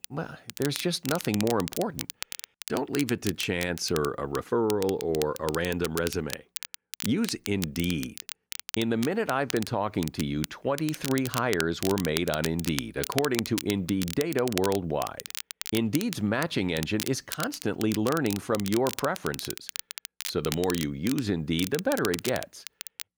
well, there's just nothing more important. Don't leave it to chance or a referral or a random resume. Use Indeed. In the minute I've been talking to you, 23 hires were made on Indeed, according to Indeed Data Worldwide. Indeed's matching engine is constantly learning from your preferences. So the more you use Indeed, the better it gets.